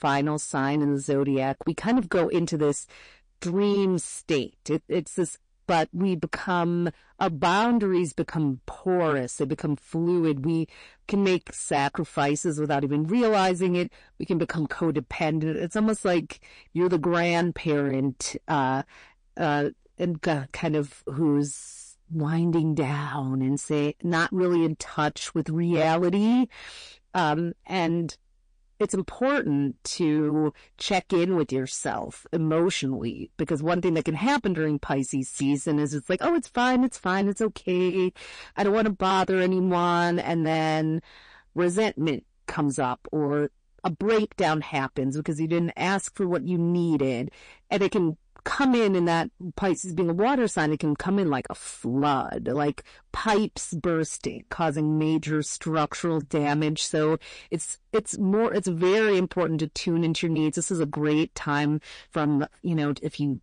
sign in the zodiac, we kind of go into this dream state. It, it's this, but we become. Our boundaries become porous. They become fluid. We can make sacrifices without even realizing it. We can become codependent. It's almost like you're the grandparent, uh, uh, and g- kind of who's winding down and say, not really in touch with reality. Um, and, it's important to check in with yourself emotionally because one thing that can happen during Pisces season is it's like, oh, it's fine, it's fine, it's okay. I don't want to bother anyone. And then resentment comes up or a breakdown happens because you didn't ask for what you needed. And it can Come in, in that Pisces being a water sign, it can come in like a flood, like pipes bursting, causing major structural damage. So it's it's more it's very important to tune into your needs. This is a great time from you know if you